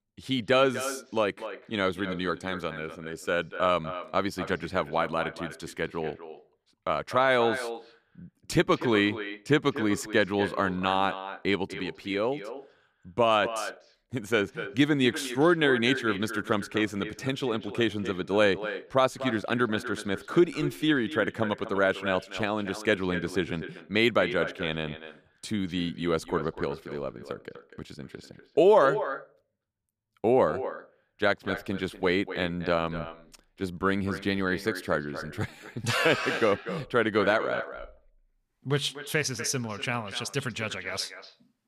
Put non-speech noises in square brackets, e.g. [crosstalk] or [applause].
He does like, you know, I was reading the New York Times on this, and they said um, obviously judges have wide latitudes to schedule uh, trials. Typically, typically schedules are not able to be appealed, but. It says, given the extraordinary nature of Mr. Trump's case and the potential implications of a delay, prosecutors under Mr. Smith could in theory try to come up with the rationale to challenge a scheduling decision made by Judge Cannon to the US Court of Appeals for the eleventh circuit, which is interesting. Or or Jack Smith can just wait and um, just bring his January sixth charges and try [laughs] to go try to go that route. Which faces a similar challenge, just different judge, I guess.